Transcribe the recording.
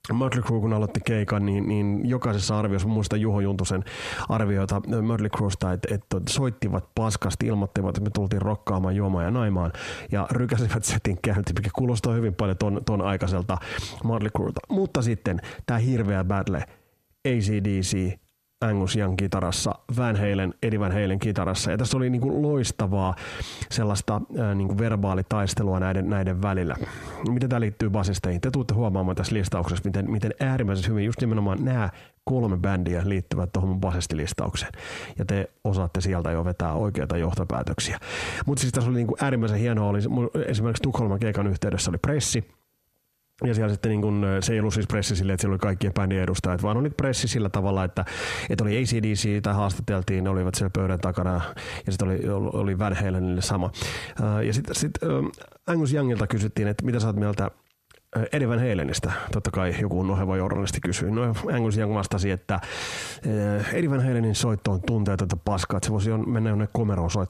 Mötley Crue, kun aloitti keikan, niin, niin jokaisessa arviossa, muista Juho Juntusen arvioita Mötley Cruesta, että, että, soittivat paskasti, ilmoittivat, että me tultiin rokkaamaan, juomaan ja naimaan, ja rykäsivät setin käyntiin, mikä kuulostaa hyvin paljon ton, ton aikaiselta Mötley Crueta. Mutta sitten tämä hirveä battle, ACDC, Angus Young kitarassa, Van, Van kitarassa, ja tässä oli niinku loistavaa sellaista niinku verbaalitaistelua näiden, näiden välillä miten tämä liittyy basisteihin. Te tuutte huomaamaan tässä listauksessa, miten, miten äärimmäisen hyvin just nimenomaan nämä kolme bändiä liittyvät tuohon mun basistilistaukseen. Ja te osaatte sieltä jo vetää oikeita johtopäätöksiä. Mutta siis tässä oli niinku äärimmäisen hienoa, oli esimerkiksi Tukholman keikan yhteydessä oli pressi. Ja siellä sitten niinku se ei ollut siis pressi sille, että siellä oli kaikkien bändin vaan on pressi sillä tavalla, että, että, oli ACDC, tai haastateltiin, ne olivat siellä pöydän takana, ja sitten oli, oli sama. Ja sitten sit, Angus Jangilta kysyttiin, että mitä sä oot mieltä Edi Van Heilenistä. Totta kai joku on noheva journalisti kysyi. No Angus Jang vastasi, että Edi Van Heilenin soitto on tuntee tätä paskaa, että se voisi jo mennä jonne komeroon